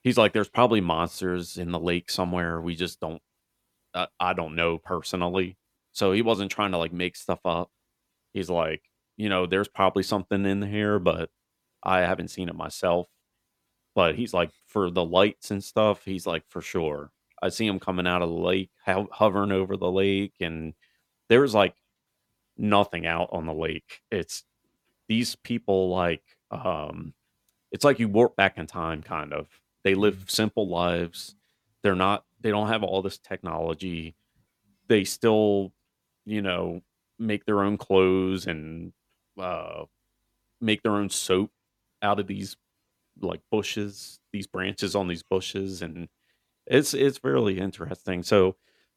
he's like, there's probably monsters in the lake somewhere. We just don't, uh, I don't know personally. So he wasn't trying to like make stuff up. He's like you know there's probably something in here but i haven't seen it myself but he's like for the lights and stuff he's like for sure i see him coming out of the lake ho- hovering over the lake and there is like nothing out on the lake it's these people like um it's like you warp back in time kind of they live simple lives they're not they don't have all this technology they still you know make their own clothes and uh make their own soap out of these like bushes these branches on these bushes and it's it's really interesting so